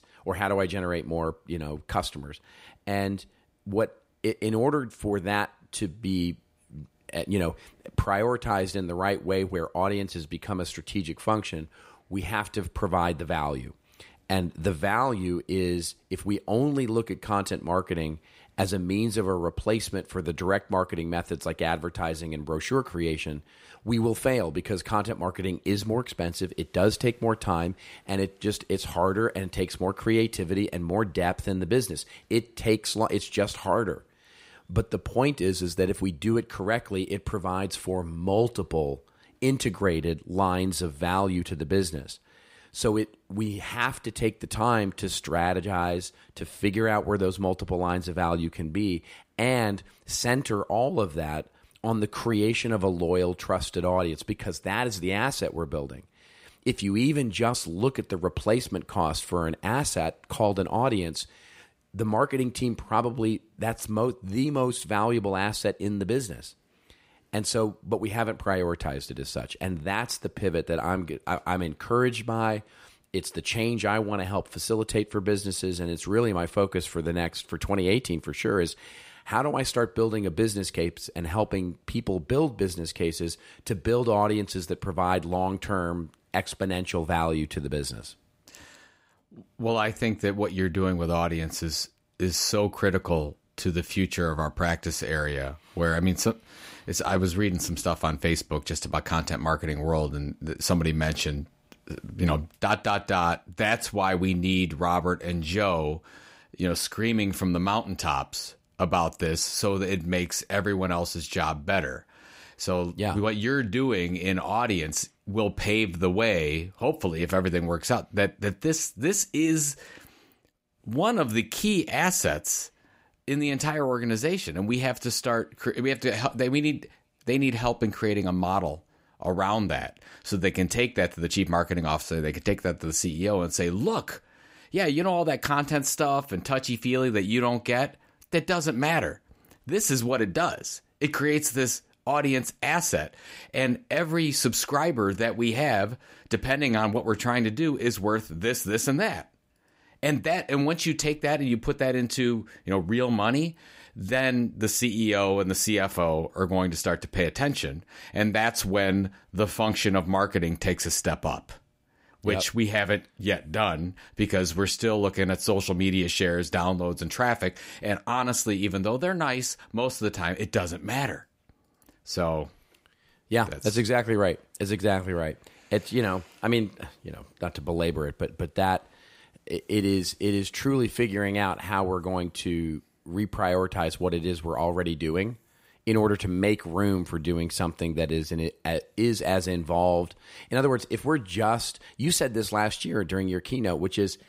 or how do I generate more you know customers and what in order for that to be you know prioritized in the right way where audiences become a strategic function, we have to provide the value and the value is if we only look at content marketing. As a means of a replacement for the direct marketing methods like advertising and brochure creation, we will fail because content marketing is more expensive. It does take more time and it just, it's harder and it takes more creativity and more depth in the business. It takes, long, it's just harder. But the point is, is that if we do it correctly, it provides for multiple integrated lines of value to the business so it, we have to take the time to strategize to figure out where those multiple lines of value can be and center all of that on the creation of a loyal trusted audience because that is the asset we're building if you even just look at the replacement cost for an asset called an audience the marketing team probably that's most, the most valuable asset in the business and so, but we haven't prioritized it as such, and that's the pivot that I'm. I'm encouraged by. It's the change I want to help facilitate for businesses, and it's really my focus for the next for 2018 for sure. Is how do I start building a business case and helping people build business cases to build audiences that provide long term exponential value to the business? Well, I think that what you're doing with audiences is so critical to the future of our practice area. Where I mean, so. I was reading some stuff on Facebook just about content marketing world, and somebody mentioned, you know, dot dot dot. That's why we need Robert and Joe, you know, screaming from the mountaintops about this, so that it makes everyone else's job better. So, yeah. what you're doing in audience will pave the way. Hopefully, if everything works out, that that this this is one of the key assets. In the entire organization, and we have to start. We have to help. They need. They need help in creating a model around that, so they can take that to the chief marketing officer. They can take that to the CEO and say, "Look, yeah, you know all that content stuff and touchy feely that you don't get. That doesn't matter. This is what it does. It creates this audience asset, and every subscriber that we have, depending on what we're trying to do, is worth this, this, and that." And that, and once you take that and you put that into you know real money, then the CEO and the CFO are going to start to pay attention, and that's when the function of marketing takes a step up, which yep. we haven't yet done because we're still looking at social media shares, downloads, and traffic, and honestly, even though they're nice, most of the time it doesn't matter so yeah that's, that's exactly right, it's exactly right it's you know, I mean you know not to belabor it, but but that it is it is truly figuring out how we're going to reprioritize what it is we're already doing in order to make room for doing something that is in, is as involved in other words if we're just you said this last year during your keynote which is